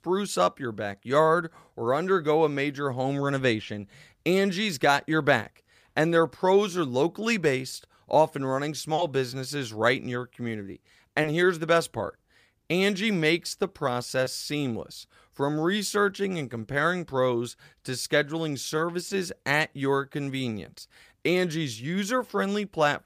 up your backyard or undergo a major home renovation, Angie's got your back. And their pros are locally based, often running small businesses right in your community. And here's the best part Angie makes the process seamless from researching and comparing pros to scheduling services at your convenience. Angie's user friendly